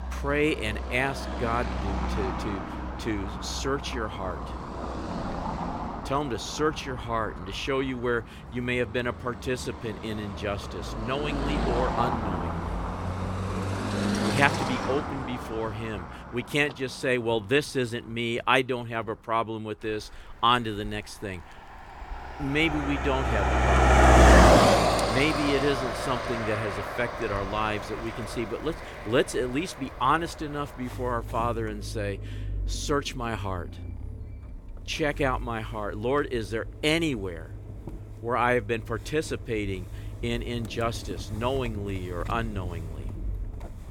pray and ask God to, to, to, to search your heart. Tell him to search your heart and to show you where you may have been a participant in injustice, knowingly or unknowingly we have to be open before him we can't just say well this isn't me i don't have a problem with this on to the next thing maybe we don't have a problem with it maybe it isn't something that has affected our lives that we can see but let's let's at least be honest enough before our father and say search my heart check out my heart lord is there anywhere where i have been participating in injustice knowingly or unknowingly